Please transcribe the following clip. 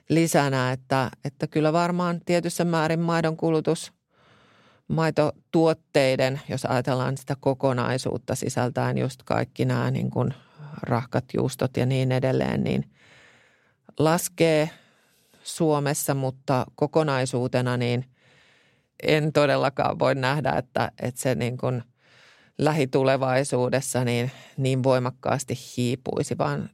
lisänä. Että, että kyllä, varmaan tietyssä määrin maidon kulutus, maitotuotteiden, jos ajatellaan sitä kokonaisuutta sisältäen, just kaikki nämä niin kuin rahkat, juustot ja niin edelleen, niin laskee. Suomessa, mutta kokonaisuutena niin en todellakaan voi nähdä, että, että se niin kuin lähitulevaisuudessa niin, niin, voimakkaasti hiipuisi, vaan